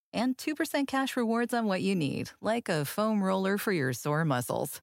and 2% cash rewards on what you need, like a foam roller for your sore muscles.